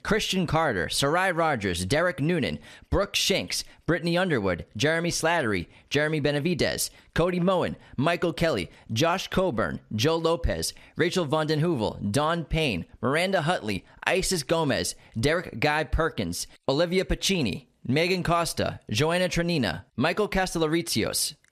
Christian Carter, Sarai Rogers, Derek Noonan, Brooke Shanks, Brittany Underwood, Jeremy Slattery, Jeremy Benavidez, Cody Moen, Michael Kelly, Josh Coburn, Joe Lopez, Rachel hovel Don Payne, Miranda Hutley, Isis Gomez, Derek Guy Perkins, Olivia Pacini, Megan Costa, Joanna Trenina, Michael Castellarizios,